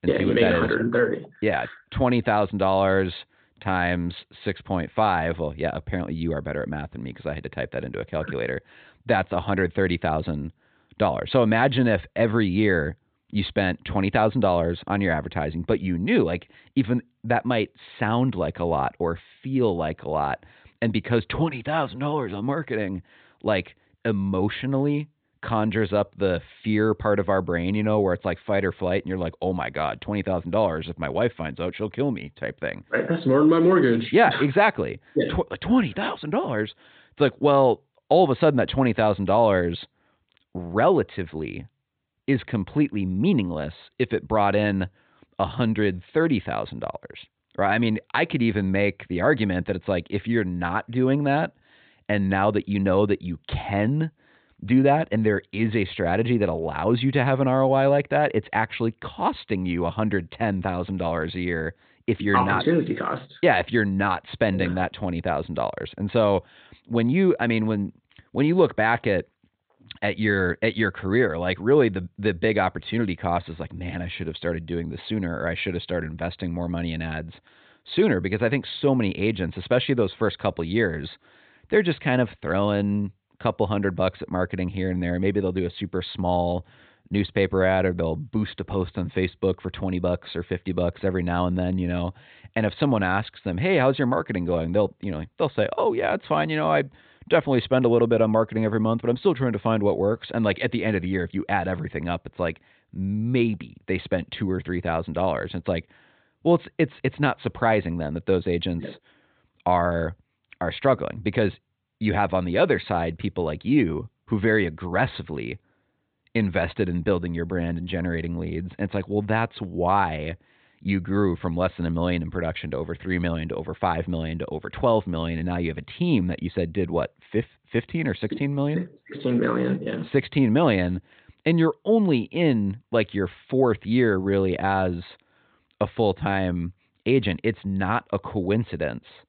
see what made that is yeah $20000 times 6.5 well yeah apparently you are better at math than me because i had to type that into a calculator that's $130000 so imagine if every year you spent $20,000 on your advertising but you knew like even that might sound like a lot or feel like a lot and because $20,000 on marketing like emotionally conjures up the fear part of our brain you know where it's like fight or flight and you're like oh my god $20,000 if my wife finds out she'll kill me type thing right that's more than my mortgage yeah exactly yeah. $20,000 it's like well all of a sudden that $20,000 relatively is completely meaningless if it brought in hundred thirty thousand dollars, right? I mean, I could even make the argument that it's like if you're not doing that, and now that you know that you can do that, and there is a strategy that allows you to have an ROI like that, it's actually costing you hundred ten thousand dollars a year if you're opportunity not opportunity cost. Yeah, if you're not spending yeah. that twenty thousand dollars, and so when you, I mean, when when you look back at at your at your career, like really the the big opportunity cost is like, man, I should have started doing this sooner, or I should have started investing more money in ads sooner because I think so many agents, especially those first couple of years, they're just kind of throwing a couple hundred bucks at marketing here and there. Maybe they'll do a super small newspaper ad or they'll boost a post on Facebook for twenty bucks or fifty bucks every now and then, you know, And if someone asks them, "Hey, how's your marketing going?" they'll you know they'll say, "Oh, yeah, it's fine. you know I Definitely spend a little bit on marketing every month, but I'm still trying to find what works. And like at the end of the year, if you add everything up, it's like maybe they spent two or three thousand dollars. And it's like, well, it's it's it's not surprising then that those agents yeah. are are struggling because you have on the other side people like you who very aggressively invested in building your brand and generating leads. And it's like, well, that's why. You grew from less than a million in production to over 3 million to over 5 million to over 12 million. And now you have a team that you said did what, fif- 15 or 16 million? 16 million. Yeah. 16 million. And you're only in like your fourth year, really, as a full time agent. It's not a coincidence